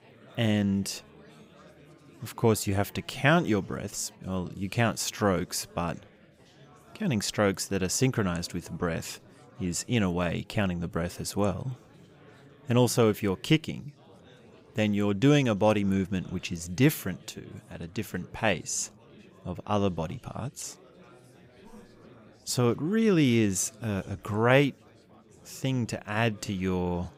And of course, you have to count your breaths. Well, you count strokes, but counting strokes that are synchronized with breath is, in a way, counting the breath as well. And also, if you're kicking, then you're doing a body movement which is different to, at a different pace, of other body parts. So, it really is a great thing to add to your